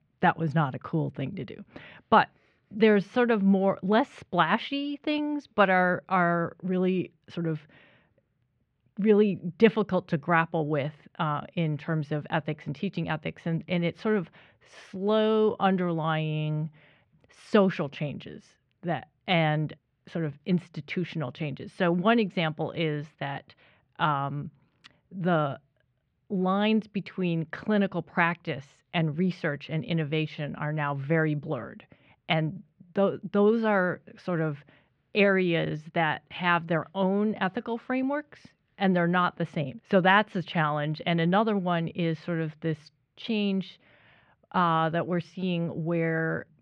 that was not a cool thing to do. but there's sort of more less splashy things, but are are really sort of really difficult to grapple with uh, in terms of ethics and teaching ethics. And, and it's sort of slow underlying social changes. that and. Sort of institutional changes. So, one example is that um, the lines between clinical practice and research and innovation are now very blurred. And th- those are sort of areas that have their own ethical frameworks and they're not the same. So, that's a challenge. And another one is sort of this change. Uh, that we're seeing, where